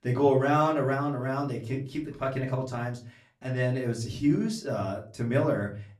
they go around, around, around. They keep the puck in a couple times. And then it was Hughes uh, to Miller